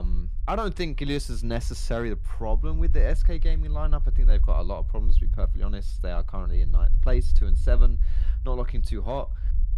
I don't think Gilius is necessarily the problem with the SK Gaming lineup. I think they've got a lot of problems, to be perfectly honest. They are currently in ninth place, two and seven, not looking too hot.